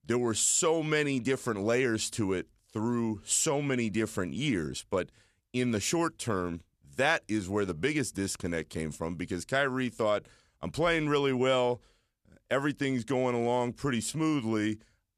there were so many different layers to it through so many different years. But in the short term, that is where the biggest disconnect came from because kyrie thought i'm playing really well everything's going along pretty smoothly